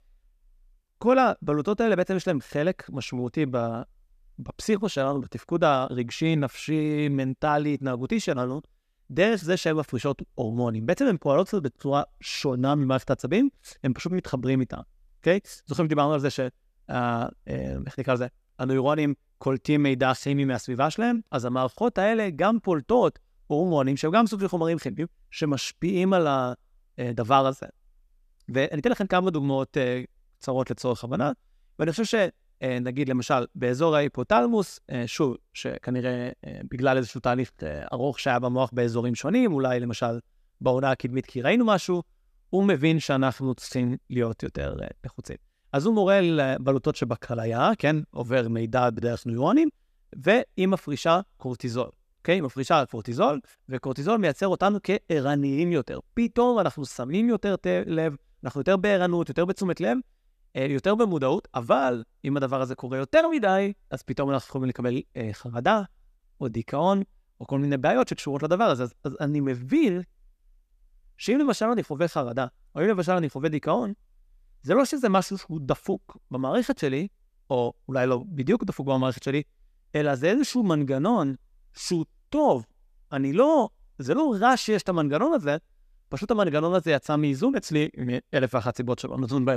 כל הבלוטות האלה, בעצם יש להם חלק משמעותי בפסיכו שלנו, בתפקוד הרגשי, נפשי, מנטלי, התנהגותי שלנו, דרך זה שהן מפרישות הורמונים. בעצם הן פועלות בצורה שונה ממערכת העצבים, הן פשוט מתחברים איתן. אוקיי? Okay? זוכרים שדיברנו על זה שה... אה... איך נקרא לזה? הנוירונים קולטים מידע כימי מהסביבה שלהם, אז המערכות האלה גם פולטות הורמונים, שהם גם של חומרים כימיים, שמשפיעים על הדבר הזה. ואני אתן לכם כמה דוגמאות קצרות לצורך הבנה, ואני חושב שנגיד למשל באזור ההיפותלמוס, שוב, שכנראה בגלל איזשהו תהליך ארוך שהיה במוח באזורים שונים, אולי למשל בעונה הקדמית כי ראינו משהו, הוא מבין שאנחנו צריכים להיות יותר לחוצים. אז הוא מורה לבלוטות שבקליה, כן? עובר מידע בדרך ניורונים, והיא מפרישה קורטיזול, אוקיי? Okay? היא מפרישה קורטיזול, וקורטיזול מייצר אותנו כערניים יותר. פתאום אנחנו שמים יותר לב, אנחנו יותר בערנות, יותר בתשומת לב, יותר במודעות, אבל אם הדבר הזה קורה יותר מדי, אז פתאום אנחנו יכולים לקבל אה, חרדה, או דיכאון, או כל מיני בעיות שקשורות לדבר הזה. אז, אז, אז אני מבין שאם למשל אני חווה חרדה, או אם למשל אני חווה דיכאון, זה לא שזה משהו שהוא דפוק במערכת שלי, או אולי לא בדיוק דפוק במערכת שלי, אלא זה איזשהו מנגנון שהוא טוב. אני לא, זה לא רע שיש את המנגנון הזה, פשוט המנגנון הזה יצא מאיזון אצלי, מאלף ואחת סיבות של מזון